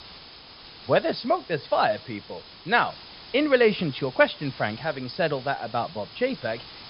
Where there's smoke, there's fire, people. Now, in relation to your question, Frank, having said all that about Bob J. Peck,